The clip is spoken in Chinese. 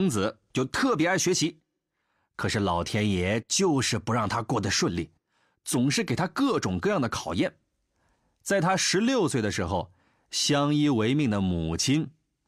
子就特别爱学习，可是老天爷就是不让他过得顺利，总是给他各种各样的考验。在他十六岁的时候，相依为命的母亲